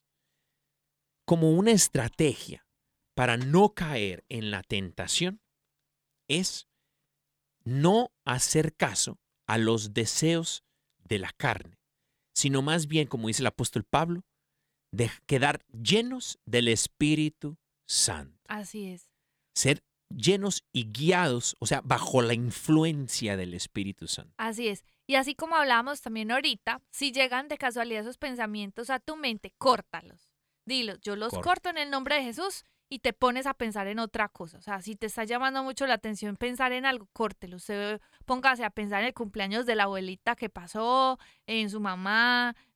como una estrategia para no caer en la tentación, es no hacer caso a los deseos de la carne sino más bien como dice el apóstol Pablo de quedar llenos del Espíritu Santo así es ser llenos y guiados o sea bajo la influencia del Espíritu Santo así es y así como hablamos también ahorita si llegan de casualidad esos pensamientos a tu mente córtalos dilo yo los corto, corto en el nombre de Jesús y te pones a pensar en otra cosa. O sea, si te está llamando mucho la atención pensar en algo, córtelo. Usted póngase a pensar en el cumpleaños de la abuelita que pasó, en su mamá,